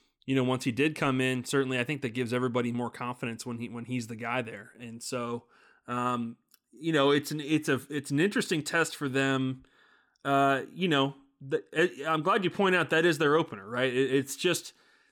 you know once he did come in certainly i think that gives everybody more confidence when he when he's the guy there and so um, You know, it's an it's a it's an interesting test for them. Uh, You know, I'm glad you point out that is their opener, right? It's just